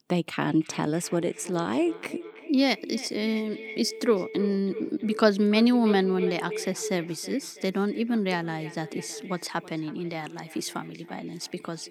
they can tell us what it's like. Yeah, it's, uh, it's true. and Because many women, when they access services, they don't even realize that it's what's happening in their life is family violence because